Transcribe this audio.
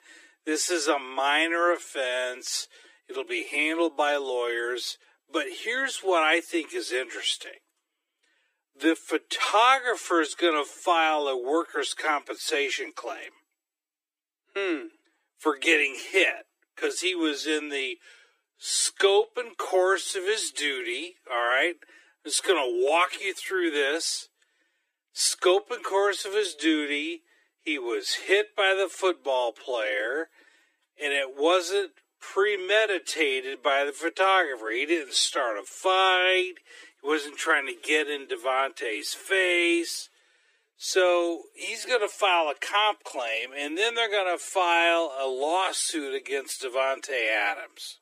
This is a minor offense. It'll be handled by lawyers. But here's what I think is interesting. The photographer is going to file a workers' compensation claim hmm. for getting hit because he was in the scope and course of his duty. All right. I'm just going to walk you through this. Scope and course of his duty. He was hit by the football player, and it wasn't premeditated by the photographer. He didn't start a fight. He wasn't trying to get in Devontae's face. So he's going to file a comp claim, and then they're going to file a lawsuit against Devontae Adams.